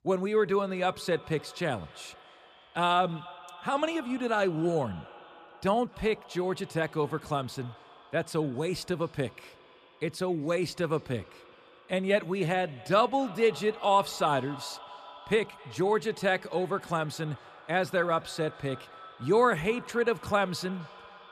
when we were doing the upset picks challenge? Um, how many of you did I warn? Don't pick Georgia Tech over Clemson. That's a waste of a pick. It's a waste of a pick. And yet, we had double digit offsiders pick Georgia Tech over Clemson as their upset pick. Your hatred of Clemson